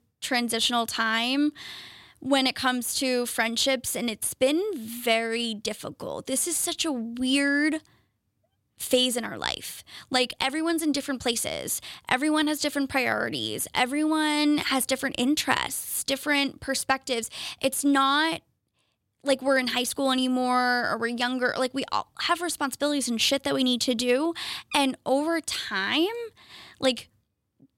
transitional time when it comes to friendships and it's been very difficult this is such a weird Phase in our life. Like everyone's in different places. Everyone has different priorities. Everyone has different interests, different perspectives. It's not like we're in high school anymore or we're younger. Like we all have responsibilities and shit that we need to do. And over time, like